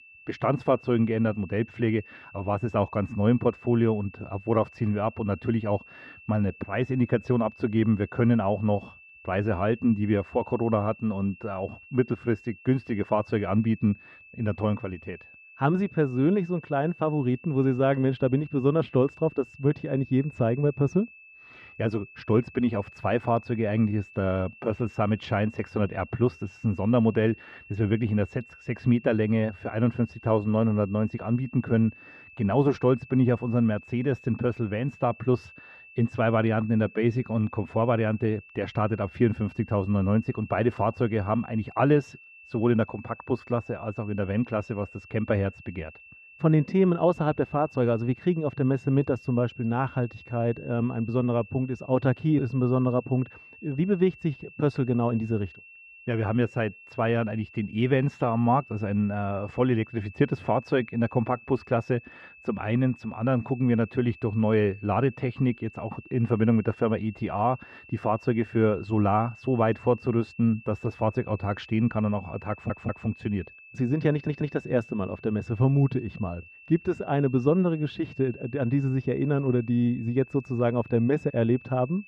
Bestandsfahrzeugen geändert, Modellpflege, aber was ist auch ganz neu im Portfolio und worauf zielen wir ab? Und natürlich auch mal eine Preisindikation abzugeben. Wir können auch noch Preise halten, die wir vor Corona hatten und auch mittelfristig günstige Fahrzeuge anbieten in der tollen Qualität. Haben Sie persönlich so einen kleinen Favoriten, wo Sie sagen, Mensch, da bin ich besonders stolz drauf, das würde ich eigentlich jedem zeigen bei Pössl. Ja, so also stolz bin ich auf zwei Fahrzeuge. Eigentlich ist der Pössel Summit Shine 600R+, Plus. das ist ein Sondermodell, das wir wirklich in der 6 Meter Länge für 51.990 anbieten können. Genauso stolz bin ich auf unseren Mercedes, den Pössel Vanstar Plus in zwei Varianten in der Basic und Komfortvariante. Der startet ab 54.990 und beide Fahrzeuge haben eigentlich alles Sowohl in der Kompaktbusklasse als auch in der Van-Klasse, was das Camperherz begehrt. Von den Themen außerhalb der Fahrzeuge, also wir kriegen auf der Messe mit, dass zum Beispiel Nachhaltigkeit ähm, ein besonderer Punkt ist, Autarkie ist ein besonderer Punkt. Wie bewegt sich Pössel genau in diese Richtung? Ja, wir haben ja seit zwei Jahren eigentlich den E-Venster am Markt, also ein äh, voll elektrifiziertes Fahrzeug in der Kompaktbusklasse zum einen. Zum anderen gucken wir natürlich durch neue Ladetechnik, jetzt auch in Verbindung mit der Firma ETR, die Fahrzeuge für Solar so weit vorzurüsten, dass das Fahrzeug autark stehen kann und auch autark funktioniert. Sie sind ja nicht das erste Mal auf der Messe, vermute ich mal. Gibt es eine besondere Geschichte, an die Sie sich erinnern oder die Sie jetzt sozusagen auf der Messe erlebt haben?